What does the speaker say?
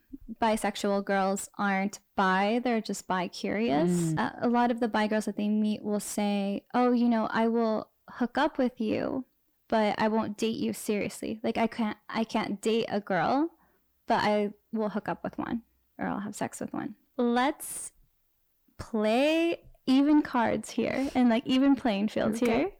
bisexual girls aren't bi; they're just bi curious. Mm. Uh, a lot of the bi girls that they meet will say, "Oh, you know, I will hook up with you, but I won't date you seriously. Like, I can't, I can't date a girl, but I will hook up with one, or I'll have sex with one." Let's play even cards here, and like even playing fields okay. here.